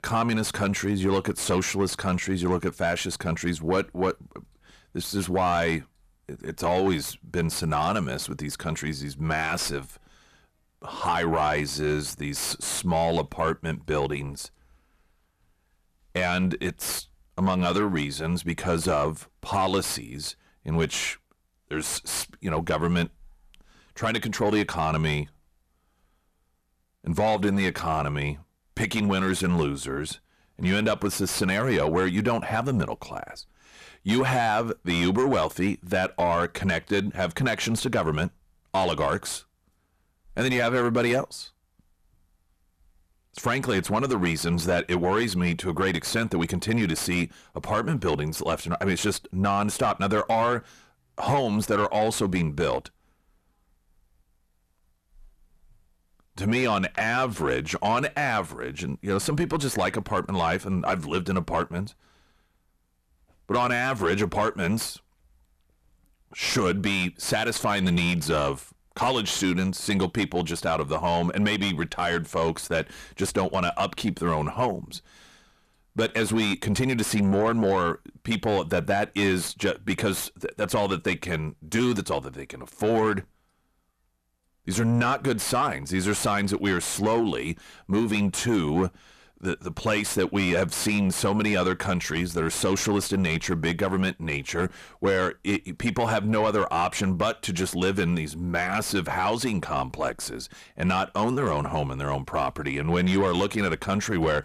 communist countries. You look at socialist countries. You look at fascist countries. What? What? This is why. It's always been synonymous with these countries, these massive high rises, these small apartment buildings. And it's, among other reasons, because of policies in which there's, you know, government trying to control the economy, involved in the economy, picking winners and losers. And you end up with this scenario where you don't have a middle class you have the uber wealthy that are connected have connections to government oligarchs and then you have everybody else frankly it's one of the reasons that it worries me to a great extent that we continue to see apartment buildings left and right. i mean it's just nonstop now there are homes that are also being built to me on average on average and you know some people just like apartment life and i've lived in apartments but on average apartments should be satisfying the needs of college students single people just out of the home and maybe retired folks that just don't want to upkeep their own homes but as we continue to see more and more people that that is just because that's all that they can do that's all that they can afford these are not good signs these are signs that we are slowly moving to the, the place that we have seen so many other countries that are socialist in nature, big government in nature, where it, people have no other option but to just live in these massive housing complexes and not own their own home and their own property. And when you are looking at a country where,